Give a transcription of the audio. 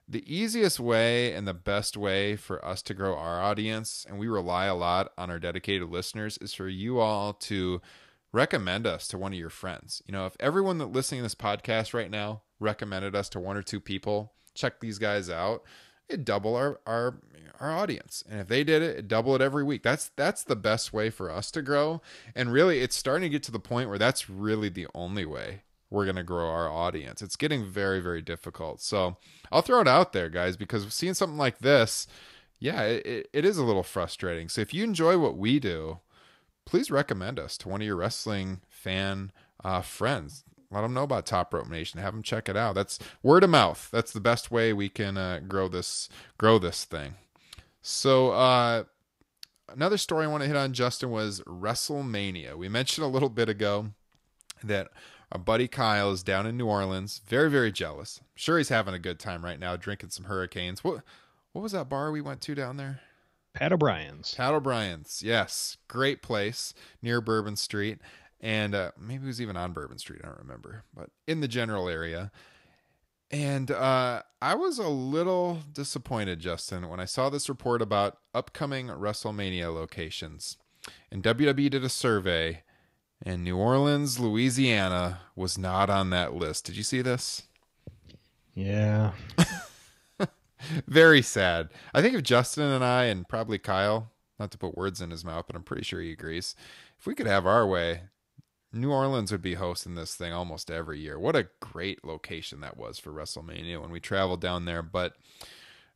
The easiest way and the best way for us to grow our audience, and we rely a lot on our dedicated listeners, is for you all to recommend us to one of your friends. You know, if everyone that's listening to this podcast right now recommended us to one or two people, check these guys out it double our, our, our audience. And if they did it it'd double it every week, that's, that's the best way for us to grow. And really it's starting to get to the point where that's really the only way we're going to grow our audience. It's getting very, very difficult. So I'll throw it out there guys, because we've seen something like this. Yeah, it, it, it is a little frustrating. So if you enjoy what we do, please recommend us to one of your wrestling fan, uh, friends. Let them know about Top Rope Nation. Have them check it out. That's word of mouth. That's the best way we can uh, grow this, grow this thing. So uh another story I want to hit on, Justin, was WrestleMania. We mentioned a little bit ago that our buddy Kyle is down in New Orleans, very, very jealous. I'm sure he's having a good time right now, drinking some hurricanes. What what was that bar we went to down there? Pat O'Brien's. Pat O'Brien's, yes. Great place near Bourbon Street. And uh, maybe it was even on Bourbon Street, I don't remember, but in the general area. And uh, I was a little disappointed, Justin, when I saw this report about upcoming WrestleMania locations. And WWE did a survey, and New Orleans, Louisiana was not on that list. Did you see this? Yeah. Very sad. I think if Justin and I, and probably Kyle, not to put words in his mouth, but I'm pretty sure he agrees, if we could have our way, New Orleans would be hosting this thing almost every year. What a great location that was for WrestleMania when we traveled down there. But